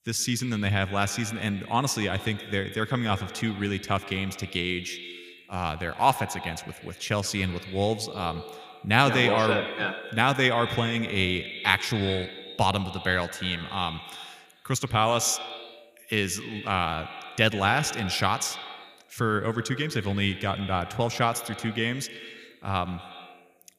this season than they have last season, and honestly, I think they're they're coming off of two really tough games to gauge uh, their offense against with with Chelsea and with Wolves. Um, now, now they we'll are yeah. now they are playing a actual bottom of the barrel team um, crystal palace is uh, dead last in shots for over two games they've only gotten uh, 12 shots through two games um,